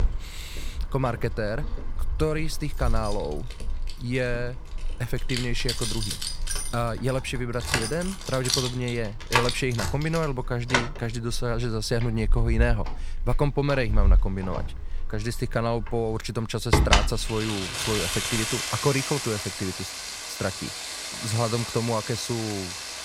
ako marketer, ktorý z tých kanálov je efektívnejší ako druhý je lepšie vybrať si jeden, pravdepodobne je, je lepšie ich nakombinovať, lebo každý každý že zasiahnuť niekoho iného. V akom pomere ich mám nakombinovať? Každý z tých kanálov po určitom čase stráca svoju, svoju efektivitu. Ako rýchlo tú efektivitu stratí? Vzhľadom k tomu, aké sú